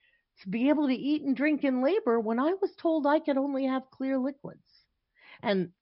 to be able to eat and drink in labor when i was told i could only have clear liquids and